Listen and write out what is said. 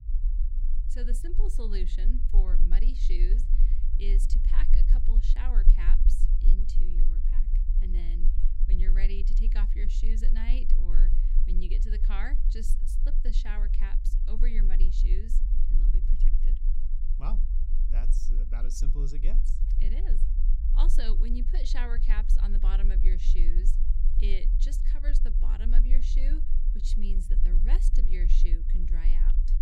So the simple solution for muddy shoes is to pack a couple shower caps into your pack. And then when you're ready to take off your shoes at night or when you get to the car, just slip the shower caps over your muddy shoes and they'll be protected. Wow, that's about as simple as it gets. It is. Also, when you put shower caps on the bottom of your shoes, it just covers the bottom of your shoe, which means that the rest of your shoe can dry out.